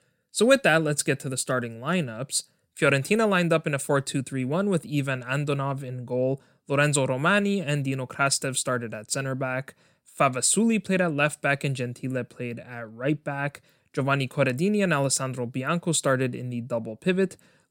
So with that, let's get to the starting lineups. Fiorentina lined up in a 4-2-3-1 with Ivan Andonov in goal, Lorenzo Romani and Dino Krastev started at center back, Favasuli played at left back and Gentile played at right back, Giovanni Corradini and Alessandro Bianco started in the double pivot,